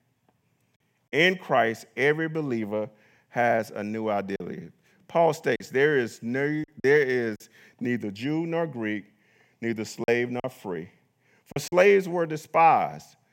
in christ every believer has a new identity paul states there is, no, there is neither jew nor greek neither slave nor free for slaves were despised